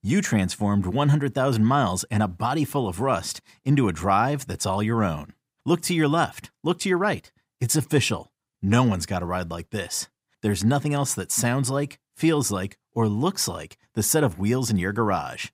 you transformed 100,000 miles and a body full of rust into a drive that's all your own. Look to your left, look to your right. It's official. No one's got a ride like this. There's nothing else that sounds like, feels like, or looks like the set of wheels in your garage.